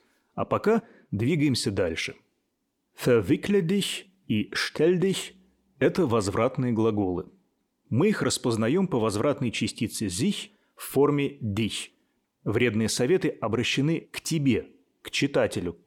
А пока двигаемся дальше. «Verwickle dich» и «Stell dich» Это возвратные глаголы. Мы их распознаем по возвратной частице «зих» в форме «дих». Вредные советы обращены к тебе, к читателю, к